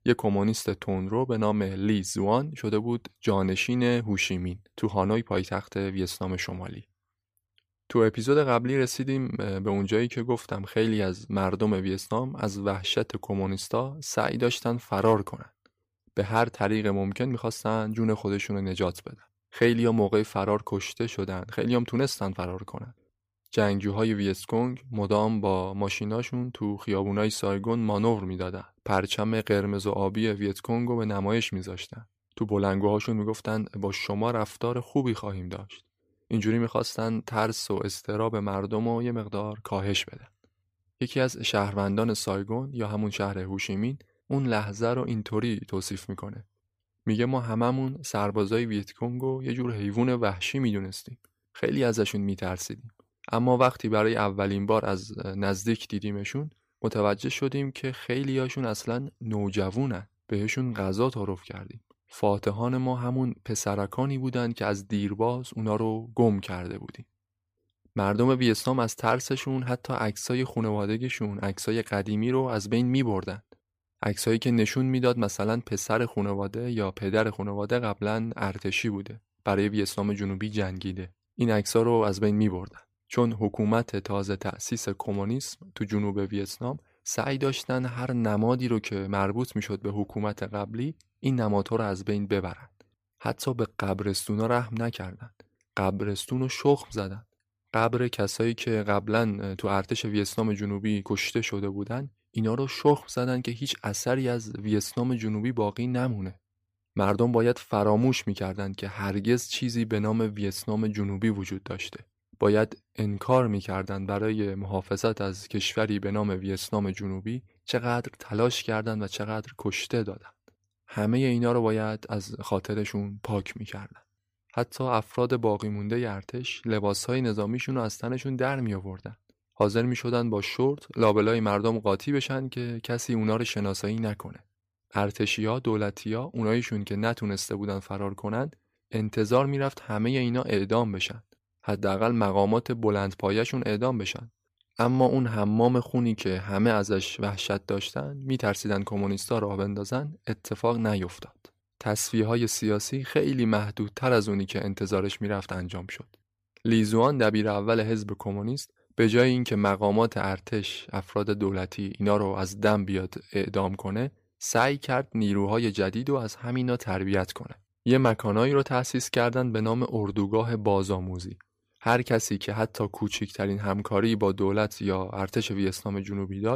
یه کمونیست تونرو به نام لی زوان شده بود جانشین هوشیمین تو هانوی پایتخت ویتنام شمالی تو اپیزود قبلی رسیدیم به اونجایی که گفتم خیلی از مردم ویتنام از وحشت کمونیستا سعی داشتن فرار کنند به هر طریق ممکن میخواستن جون خودشون نجات بدن خیلی ها موقع فرار کشته شدن خیلی هم تونستن فرار کنند جنگجوهای ویسکونگ مدام با ماشیناشون تو خیابونای سایگون مانور میدادن. پرچم قرمز و آبی ویتکونگ رو به نمایش میذاشتن. تو بلنگوهاشون میگفتن با شما رفتار خوبی خواهیم داشت. اینجوری میخواستن ترس و استراب مردم رو یه مقدار کاهش بدن. یکی از شهروندان سایگون یا همون شهر هوشیمین اون لحظه رو اینطوری توصیف میکنه. میگه ما هممون سربازای ویتکونگ رو یه جور حیوان وحشی میدونستیم. خیلی ازشون میترسیدیم. اما وقتی برای اولین بار از نزدیک دیدیمشون متوجه شدیم که خیلی هاشون اصلا نوجوونه بهشون غذا تعارف کردیم فاتحان ما همون پسرکانی بودند که از دیرباز اونا رو گم کرده بودیم مردم ویتنام از ترسشون حتی عکسای خانوادگیشون عکسای قدیمی رو از بین می بردن. عکسایی که نشون میداد مثلا پسر خانواده یا پدر خانواده قبلا ارتشی بوده برای ویتنام جنوبی جنگیده این عکس‌ها رو از بین می‌بردن چون حکومت تازه تأسیس کمونیسم تو جنوب ویتنام سعی داشتن هر نمادی رو که مربوط میشد به حکومت قبلی این نمادها رو از بین ببرند حتی به قبرستون ها رحم نکردند قبرستون رو شخم زدند قبر کسایی که قبلا تو ارتش ویتنام جنوبی کشته شده بودن اینا رو شخم زدند که هیچ اثری از ویتنام جنوبی باقی نمونه مردم باید فراموش میکردند که هرگز چیزی به نام ویتنام جنوبی وجود داشته. باید انکار میکردن برای محافظت از کشوری به نام ویتنام جنوبی چقدر تلاش کردند و چقدر کشته دادند همه اینا رو باید از خاطرشون پاک میکردن حتی افراد باقی مونده ارتش لباسهای نظامیشون رو از تنشون در می وردن. حاضر می با شورت لابلای مردم قاطی بشن که کسی اونا رو شناسایی نکنه. ارتشی ها دولتی ها اوناییشون که نتونسته بودن فرار کنند انتظار می رفت همه اینا اعدام بشن. حداقل مقامات بلند پایشون اعدام بشن اما اون حمام خونی که همه ازش وحشت داشتن میترسیدن کمونیست‌ها راه بندازن اتفاق نیفتاد تصفیه های سیاسی خیلی محدودتر از اونی که انتظارش میرفت انجام شد لیزوان دبیر اول حزب کمونیست به جای اینکه مقامات ارتش افراد دولتی اینا رو از دم بیاد اعدام کنه سعی کرد نیروهای جدید و از همینا تربیت کنه یه مکانایی را تأسیس کردن به نام اردوگاه بازآموزی هر کسی که حتی کوچکترین همکاری با دولت یا ارتش ویتنام جنوبی